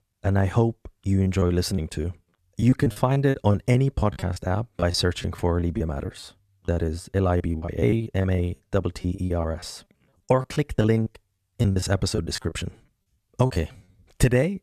and I hope you enjoy listening to. You can find it on any podcast app by searching for Libya Matters, that is L I B Y A M A T T E R S, or click the link in this episode description. Okay. Today,